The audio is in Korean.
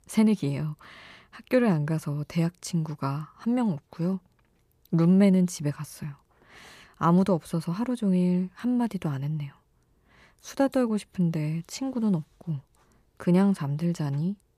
새내기예요 학교를 안 가서 대학 친구가 한명 없고요. 룸메는 집에 갔어요. 아무도 없어서 하루 종일 한 마디도 안 했네요. 수다 떨고 싶은데 친구는 없고 그냥 잠들자니